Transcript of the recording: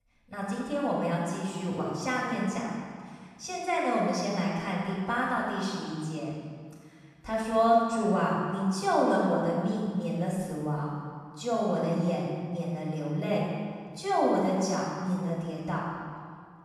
，那今天我们要继续往下面讲。现在呢，我们先来看第八到第十一节。他说：“主啊，你救了我的命，免了死亡；救我的眼，免了流泪；救我的脚，免了跌倒